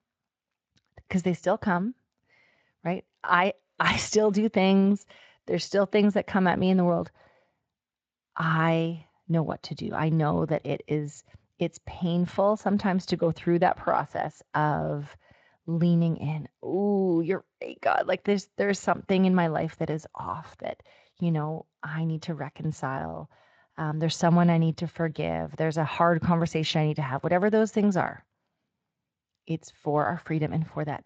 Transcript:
because they still come right i i still do things there's still things that come at me in the world i know what to do i know that it is it's painful sometimes to go through that process of leaning in oh you're right, hey god like there's, there's something in my life that is off that you know i need to reconcile um, there's someone i need to forgive there's a hard conversation i need to have whatever those things are it's for our freedom and for that